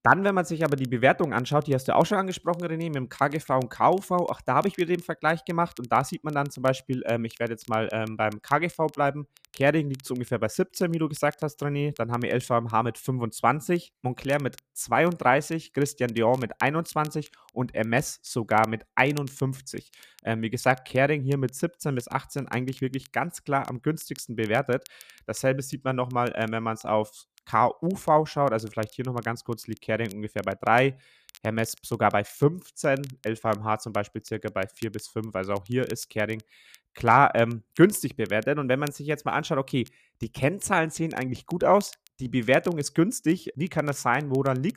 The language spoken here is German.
Dann, wenn man sich aber die Bewertung anschaut, die hast du auch schon angesprochen, René, mit dem KGV und KUV. Auch da habe ich wieder den Vergleich gemacht und da sieht man dann zum Beispiel, ähm, ich werde jetzt mal ähm, beim KGV bleiben. Kering liegt so ungefähr bei 17, wie du gesagt hast, René. Dann haben wir LVMH mit 25, Moncler mit 32, Christian Dion mit 21 und MS sogar mit 51. Ähm, wie gesagt, Kering hier mit 17 bis 18 eigentlich wirklich ganz klar am günstigsten bewertet. Dasselbe sieht man nochmal, äh, wenn man es auf. KUV schaut, also vielleicht hier nochmal ganz kurz, liegt Caring ungefähr bei 3, Hermes sogar bei 15, LVMH zum Beispiel circa bei 4 bis 5. Also auch hier ist Caring klar ähm, günstig bewertet. Und wenn man sich jetzt mal anschaut, okay, die Kennzahlen sehen eigentlich gut aus, die Bewertung ist günstig, wie kann das sein, woran